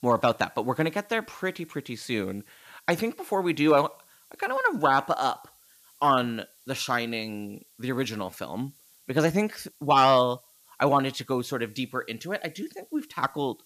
more about that. But we're going to get there pretty, pretty soon. I think before we do, I, w- I kind of want to wrap up on The Shining, the original film, because I think while I wanted to go sort of deeper into it, I do think we've tackled